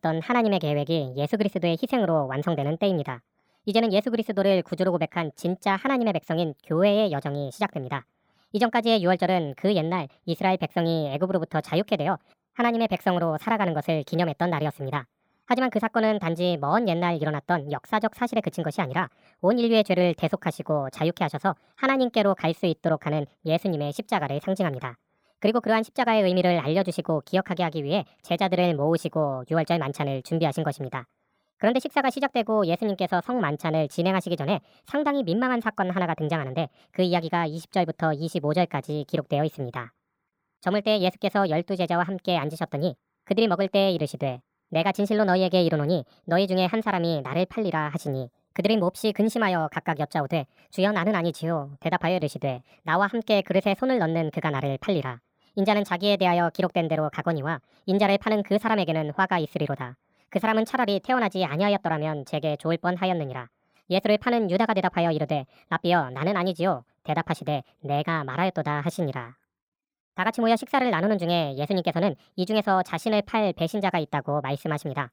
하나님의 계획이 예수 그리스도의 희생으로 완성되는 때입니다. 이제는 예수 그리스도를 구주로 고백한 진짜 하나님의 백성인 교회의 여정이 시작됩니다. 이전까지의 유월절은 그 옛날 이스라엘 백성이 애굽으로부터 자유케 되어 하나님의 백성으로 살아가는 것을 기념했던 날이었습니다. 하지만 그 사건은 단지 먼 옛날 일어났던 역사적 사실에 그친 것이 아니라 온 인류의 죄를 대속하시고 자유케 하셔서 하나님께로 갈수 있도록 하는 예수님의 십자가를 상징합니다. 그리고 그러한 십자가의 의미를 알려주시고 기억하게 하기 위해 제자들을 모으시고 6월절 만찬을 준비하신 것입니다. 그런데 식사가 시작되고 예수님께서 성 만찬을 진행하시기 전에 상당히 민망한 사건 하나가 등장하는데 그 이야기가 20절부터 25절까지 기록되어 있습니다. 저물 때 예수께서 열두 제자와 함께 앉으셨더니 그들이 먹을 때에 이르시되, 내가 진실로 너희에게 이뤄노니 너희 중에 한 사람이 나를 팔리라 하시니 그들이 몹시 근심하여 각각 여쭤오되 주여 나는 아니지요. 대답하여 이르시되, 나와 함께 그릇에 손을 넣는 그가 나를 팔리라. 인자는 자기에 대하여 기록된 대로 가거니와 인자를 파는 그 사람에게는 화가 있으리로다. 그 사람은 차라리 태어나지 아니하였더라면 제게 좋을 뻔 하였느니라. 예수를 파는 유다가 대답하여 이르되, 라삐여, 나는 아니지요? 대답하시되, 내가 말하였도다 하시니라. 다 같이 모여 식사를 나누는 중에 예수님께서는 이 중에서 자신을 팔 배신자가 있다고 말씀하십니다.